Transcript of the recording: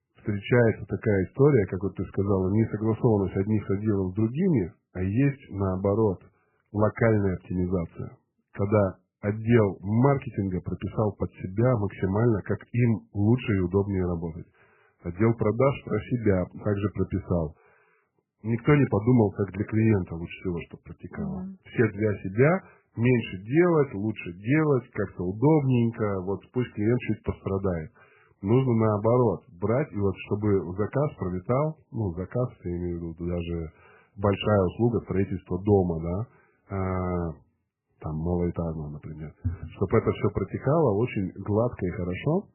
встречается такая история, как вот ты сказала, несогласованность одних отделов с другими, а есть наоборот локальная оптимизация, когда отдел маркетинга прописал под себя максимально как им лучше и удобнее работать, отдел продаж про себя также прописал. Никто не подумал, как для клиента лучше всего, чтобы протекало. У-у-у. Все для себя. Меньше делать, лучше делать, как-то удобненько, вот пусть клиент чуть пострадает. Нужно наоборот брать, и вот чтобы заказ пролетал, ну заказ, это я имею в виду даже большая услуга строительства дома, да, а, там, малоэтажного, например, чтобы это все протекало очень гладко и хорошо,